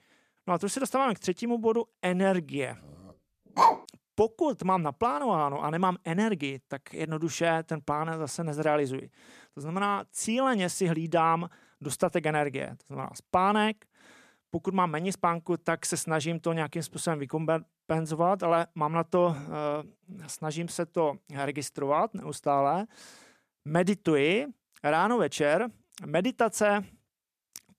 No a trošku se dostáváme k třetímu bodu energie pokud mám naplánováno a nemám energii, tak jednoduše ten plán zase nezrealizuji. To znamená, cíleně si hlídám dostatek energie. To znamená spánek, pokud mám méně spánku, tak se snažím to nějakým způsobem vykompenzovat, ale mám na to, uh, snažím se to registrovat neustále. Medituji ráno večer. Meditace